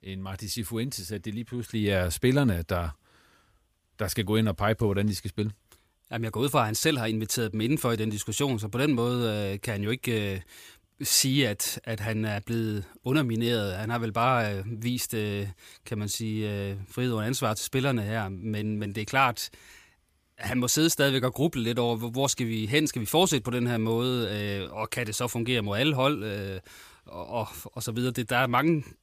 en Marti Sifuentes, at det lige pludselig er spillerne, der der skal gå ind og pege på, hvordan de skal spille? Jamen, jeg går ud fra, at han selv har inviteret dem indenfor i den diskussion, så på den måde kan han jo ikke sige, at, at han er blevet undermineret. Han har vel bare vist, kan man sige, frihed og ansvar til spillerne her. Men, men det er klart, at han må sidde stadigvæk og gruble lidt over, hvor skal vi hen? Skal vi fortsætte på den her måde? Og kan det så fungere mod alle hold? Og, og, og så videre. Det, der er mange,